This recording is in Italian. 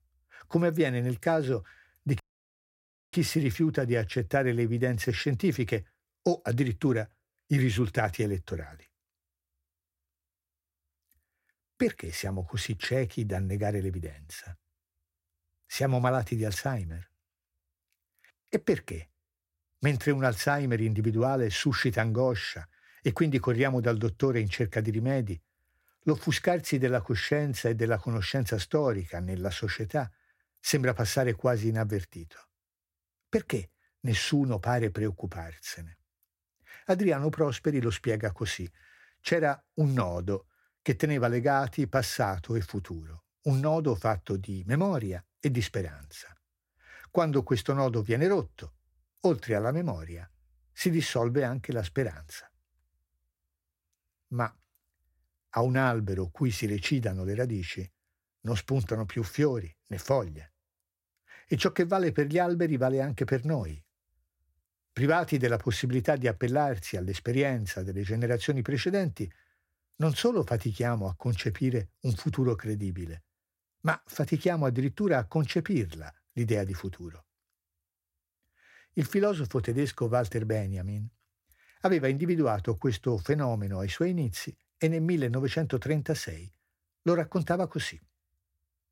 come avviene nel caso di chi si rifiuta di accettare le evidenze scientifiche o addirittura i risultati elettorali. Perché siamo così ciechi da negare l'evidenza? Siamo malati di Alzheimer. E perché? Mentre un Alzheimer individuale suscita angoscia e quindi corriamo dal dottore in cerca di rimedi, L'offuscarsi della coscienza e della conoscenza storica nella società sembra passare quasi inavvertito. Perché nessuno pare preoccuparsene? Adriano Prosperi lo spiega così. C'era un nodo che teneva legati passato e futuro, un nodo fatto di memoria e di speranza. Quando questo nodo viene rotto, oltre alla memoria, si dissolve anche la speranza. Ma a un albero cui si recidano le radici non spuntano più fiori né foglie. E ciò che vale per gli alberi vale anche per noi. Privati della possibilità di appellarsi all'esperienza delle generazioni precedenti, non solo fatichiamo a concepire un futuro credibile, ma fatichiamo addirittura a concepirla l'idea di futuro. Il filosofo tedesco Walter Benjamin aveva individuato questo fenomeno ai suoi inizi: e nel 1936 lo raccontava così.